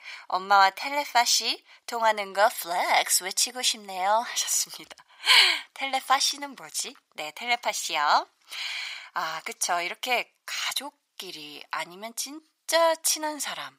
엄마와 텔레파시 통하는 거 플렉스 외치고 싶네요 하셨습니다. 텔레파시는 뭐지? 네 텔레파시요. 아 그쵸 이렇게 가족끼리 아니면 진짜 친한 사람